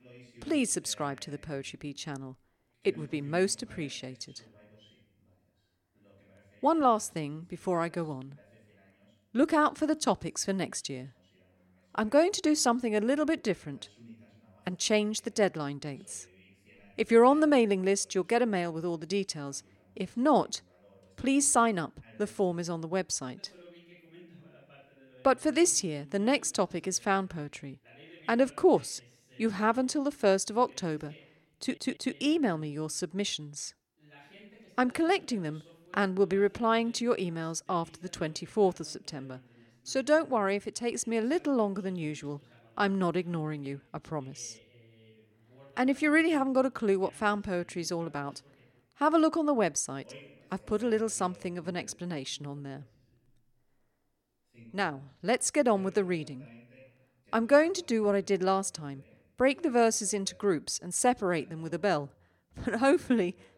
please subscribe to the Poetry P channel. It would be most appreciated. One last thing, before I go on. Look out for the topics for next year. I'm going to do something a little bit different. And change the deadline dates. If you're on the mailing list, you'll get a mail with all the details. If not, please sign up, the form is on the website. But for this year, the next topic is found poetry. And of course, you have until the 1st of October to email me your submissions. I'm collecting them and will be replying to your emails after the 24th of September. So don't worry if it takes me a little longer than usual. I'm not ignoring you, I promise. And if you really haven't got a clue what Found Poetry is all about, have a look on the website. I've put a little something of an explanation on there. Now, let's get on with the reading. I'm going to do what I did last time, break the verses into groups and separate them with a bell. But hopefully,